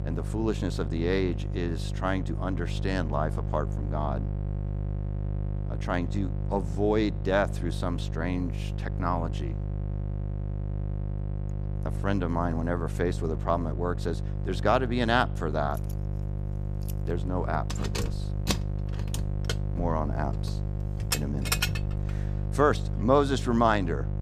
And the foolishness of the age is trying to understand life apart from God, uh, trying to avoid death through some strange technology. A friend of mine, whenever faced with a problem at work, says, There's got to be an app for that. There's no app for this. More on apps in a minute. First, Moses' reminder